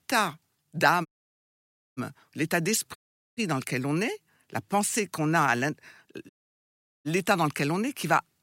d'âme, l'état d'esprit dans lequel on est, la pensée qu'on a, l'état dans lequel on est qui va